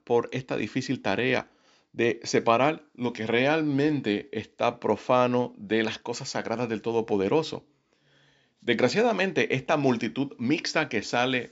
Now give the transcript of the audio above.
por esta difícil tarea de separar lo que realmente está profano de las cosas sagradas del Todopoderoso. Desgraciadamente, esta multitud mixta que sale